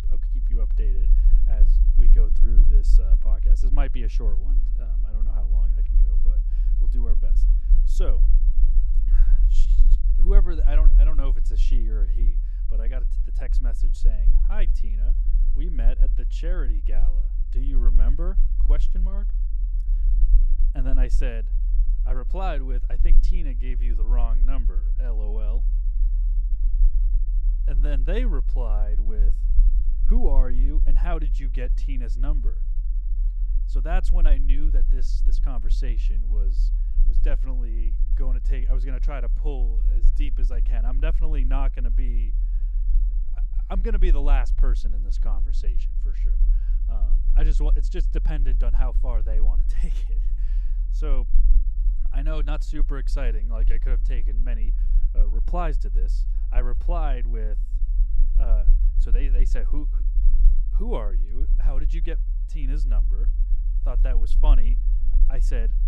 I'll keep you updated as we go through this uh, podcast. This might be a short one. Um, I don't know how long I can go, but we'll do our best. So, whoever the, I don't I don't know if it's a she or a he, but I got the text message saying, Hi, Tina, we met at the charity gala. Do you remember?' Question mark. And then I said. I replied with, "I think Tina gave you the wrong number, LOL." And then they replied with, "Who are you? And how did you get Tina's number?" So that's when I knew that this this conversation was was definitely going to take. I was going to try to pull as deep as I can. I'm definitely not going to be. I'm going to be the last person in this conversation for sure. Um, I just want, it's just dependent on how far they want to take it. So. I know, not super exciting. Like, I could have taken many uh, replies to this. I replied with, uh, so they, they said, who who are you? How did you get Tina's number? I thought that was funny. I said,